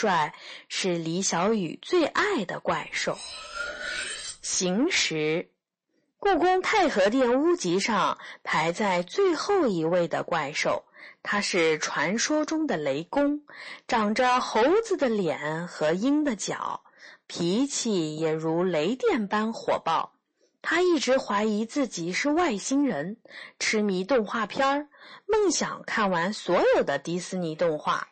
，是李小雨最爱的怪兽。行时，故宫太和殿屋脊上排在最后一位的怪兽，它是传说中的雷公，长着猴子的脸和鹰的脚。脾气也如雷电般火爆。他一直怀疑自己是外星人，痴迷动画片儿，梦想看完所有的迪士尼动画